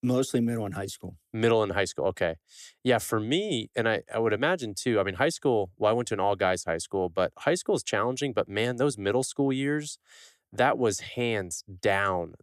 Mostly middle and high school. Middle and high school. Okay. Yeah. For me, and I, I would imagine too, I mean, high school, well, I went to an all guys high school, but high school is challenging. But man, those middle school years, that was hands down